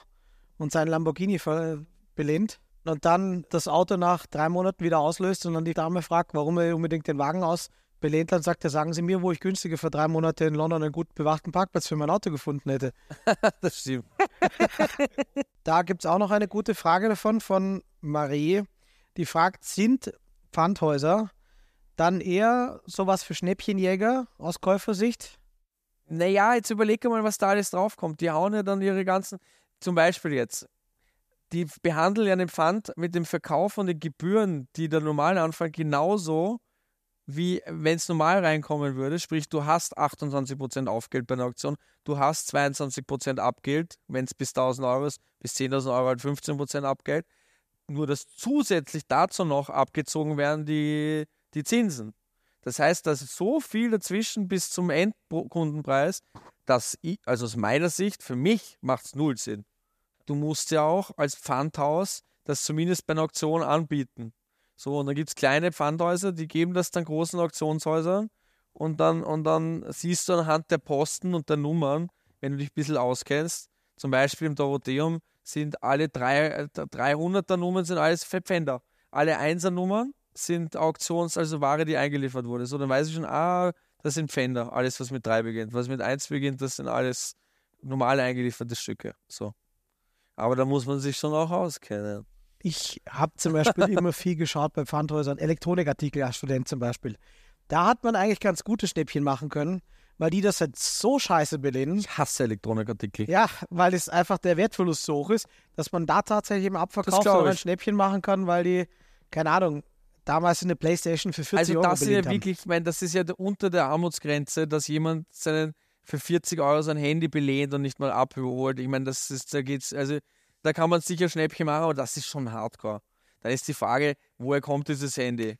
und sein Lamborghini belehnt. Und dann das Auto nach drei Monaten wieder auslöst und dann die Dame fragt, warum er unbedingt den Wagen ausbelehnt, dann sagt er, ja, sagen Sie mir, wo ich günstiger für drei Monate in London einen gut bewachten Parkplatz für mein Auto gefunden hätte. das stimmt. da gibt es auch noch eine gute Frage davon von Marie, die fragt, sind Pfandhäuser dann eher sowas für Schnäppchenjäger aus Käufersicht? Naja, jetzt überlege mal, was da alles drauf kommt. Die hauen ja dann ihre ganzen. Zum Beispiel jetzt. Die behandeln ja den Pfand mit dem Verkauf und den Gebühren, die der normalen Anfang genauso wie, wenn es normal reinkommen würde. Sprich, du hast 28 Prozent Aufgeld bei einer Auktion. Du hast 22 Abgeld. Wenn es bis 1000 Euro ist, bis 10.000 Euro halt 15 Prozent Abgeld. Nur, dass zusätzlich dazu noch abgezogen werden die, die Zinsen. Das heißt, dass so viel dazwischen bis zum Endkundenpreis, dass ich, also aus meiner Sicht, für mich macht es Null Sinn. Du musst ja auch als Pfandhaus das zumindest bei einer Auktion anbieten. So, und dann gibt es kleine Pfandhäuser, die geben das dann großen Auktionshäusern und dann, und dann siehst du anhand der Posten und der Nummern, wenn du dich ein bisschen auskennst, zum Beispiel im Dorotheum sind alle äh, 300er-Nummern sind alles für Pfänder. Alle 1er-Nummern sind Auktions-, also Ware, die eingeliefert wurde. So, dann weiß ich schon, ah, das sind Pfänder, alles, was mit 3 beginnt. Was mit 1 beginnt, das sind alles normale eingelieferte Stücke. So. Aber da muss man sich schon auch auskennen. Ich habe zum Beispiel immer viel geschaut bei Pfandhäusern, Elektronikartikel als Student zum Beispiel. Da hat man eigentlich ganz gute Schnäppchen machen können, weil die das halt so scheiße belehnen. Ich hasse Elektronikartikel. Ja, weil es einfach der Wertverlust so hoch ist, dass man da tatsächlich im Abverkauf oder ein Schnäppchen machen kann, weil die, keine Ahnung, damals eine PlayStation für 40 also, Euro. Also, das ist ja haben. wirklich, ich meine, das ist ja unter der Armutsgrenze, dass jemand seinen. Für 40 Euro sein so Handy belehnt und nicht mal abgeholt. Ich meine, das ist, da geht's, also da kann man sicher Schnäppchen machen, aber das ist schon hardcore. Da ist die Frage, woher kommt dieses Handy?